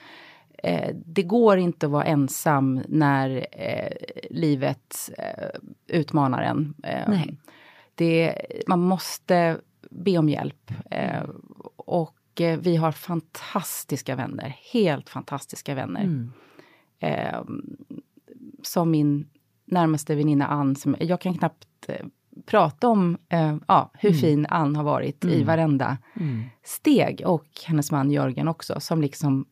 det går inte att vara ensam när eh, livet eh, utmanar en. Eh, Nej. Det, man måste be om hjälp. Eh, och eh, vi har fantastiska vänner, helt fantastiska vänner. Mm. Eh, som min närmaste väninna Ann, som, jag kan knappt eh, prata om eh, ja, hur fin Ann har varit mm. i varenda mm. steg. Och hennes man Jörgen också som liksom